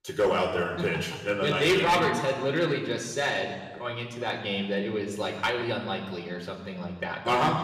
to go out there and pitch the and yeah, dave inning. roberts had literally just said going into that game that it was like highly unlikely or something like that uh-huh that max